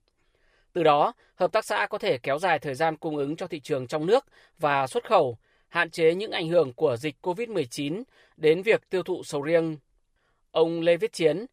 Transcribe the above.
Từ đó, hợp tác xã có thể kéo dài thời gian cung ứng cho thị trường trong nước và xuất khẩu, hạn chế những ảnh hưởng của dịch COVID-19 đến việc tiêu thụ sầu riêng. Ông Lê Viết Chiến,